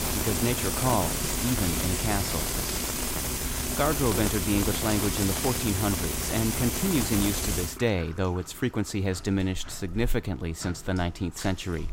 because nature calls, even in a castle. Gardrobe entered the English language in the fourteen hundreds and continues in use to this day, though its frequency has diminished significantly since the nineteenth century.